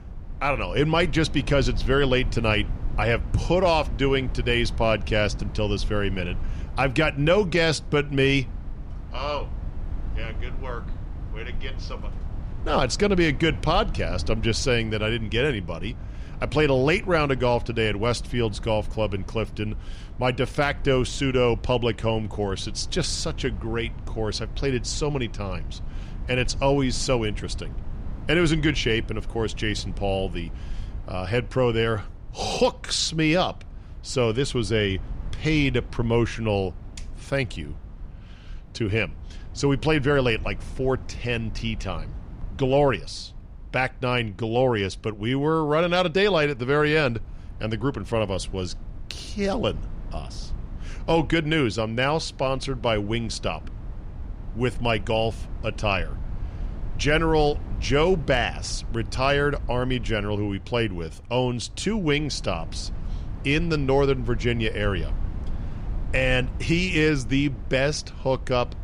I don't know it might just because it's very late tonight I have put off doing today's podcast until this very minute. I've got no guest but me. Oh, yeah, good work. Way to get somebody. No, it's going to be a good podcast. I'm just saying that I didn't get anybody. I played a late round of golf today at Westfields Golf Club in Clifton, my de facto pseudo public home course. It's just such a great course. I've played it so many times, and it's always so interesting. And it was in good shape. And of course, Jason Paul, the uh, head pro there. Hooks me up, so this was a paid promotional thank you to him. So we played very late, like four ten tea time. Glorious back nine, glorious, but we were running out of daylight at the very end, and the group in front of us was killing us. Oh, good news! I'm now sponsored by Wingstop with my golf attire. General Joe Bass, retired Army general who we played with, owns two wing stops in the Northern Virginia area. And he is the best hookup